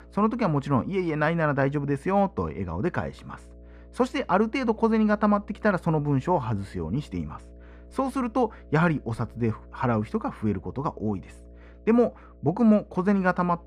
その時はもちろんいえいえないなら大丈夫ですよと笑顔で返しますそしてある程度小銭が貯まってきたらその文章を外すようにしていますそうするとやはりお札で払う人が増えることが多いですでも僕も小銭が貯まっ